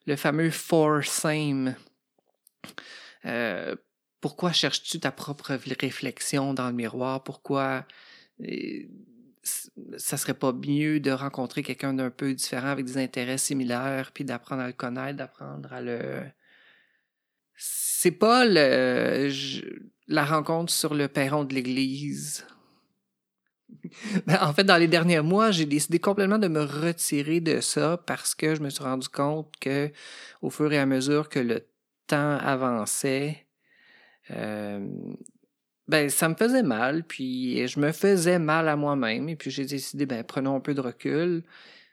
Le fameux for same. Euh, pourquoi cherches-tu ta propre réflexion dans le miroir Pourquoi C'est... ça serait pas mieux de rencontrer quelqu'un d'un peu différent avec des intérêts similaires, puis d'apprendre à le connaître, d'apprendre à le. C'est pas le Je... la rencontre sur le perron de l'église. Ben, en fait, dans les derniers mois, j'ai décidé complètement de me retirer de ça parce que je me suis rendu compte que, au fur et à mesure que le temps avançait, euh, ben, ça me faisait mal, puis je me faisais mal à moi-même, et puis j'ai décidé, ben, prenons un peu de recul,